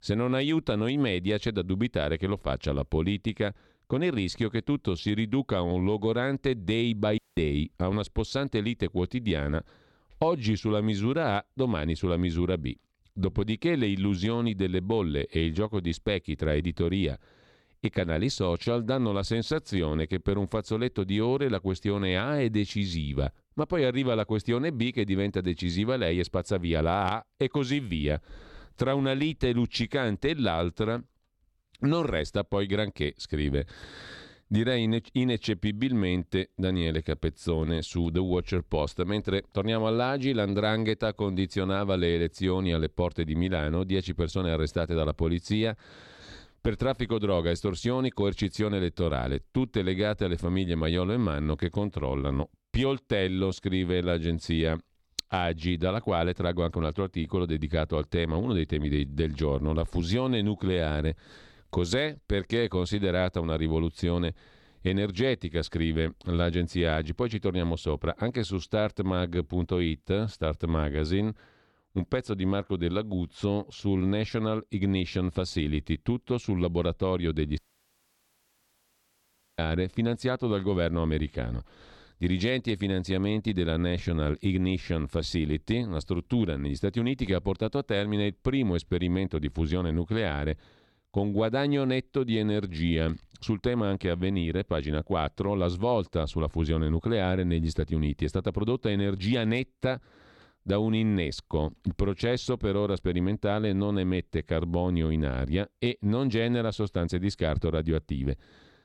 Se non aiutano i media c'è da dubitare che lo faccia la politica, con il rischio che tutto si riduca a un logorante day by day, a una spossante lite quotidiana, oggi sulla misura A, domani sulla misura B. Dopodiché le illusioni delle bolle e il gioco di specchi tra editoria e canali social danno la sensazione che per un fazzoletto di ore la questione A è decisiva, ma poi arriva la questione B che diventa decisiva lei e spazza via la A e così via. Tra una lite luccicante e l'altra non resta poi granché, scrive direi inec- ineccepibilmente Daniele Capezzone su The Watcher Post. Mentre torniamo all'Agi, l'andrangheta condizionava le elezioni alle porte di Milano. 10 persone arrestate dalla polizia per traffico droga, estorsioni, coercizione elettorale, tutte legate alle famiglie Maiolo e Manno che controllano Pioltello, scrive l'agenzia. Agi, dalla quale trago anche un altro articolo dedicato al tema, uno dei temi de- del giorno, la fusione nucleare. Cos'è? Perché è considerata una rivoluzione energetica, scrive l'agenzia Agi. Poi ci torniamo sopra. Anche su Startmag.it, Start Magazine, un pezzo di Marco dell'Aguzzo sul National Ignition Facility, tutto sul laboratorio degli nucleare, finanziato dal governo americano. Dirigenti e finanziamenti della National Ignition Facility, una struttura negli Stati Uniti che ha portato a termine il primo esperimento di fusione nucleare con guadagno netto di energia. Sul tema anche avvenire, pagina 4, la svolta sulla fusione nucleare negli Stati Uniti. È stata prodotta energia netta da un innesco. Il processo per ora sperimentale non emette carbonio in aria e non genera sostanze di scarto radioattive.